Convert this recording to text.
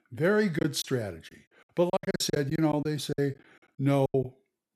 Very good strategy. But like I said, you know, they say, no